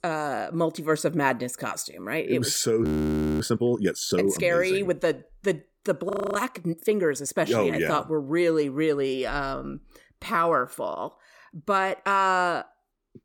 uh, multiverse of madness costume. Right? It, it was, was so simple yet so and scary. Amazing. With the the the black fingers, especially, oh, I yeah. thought were really really um, powerful. But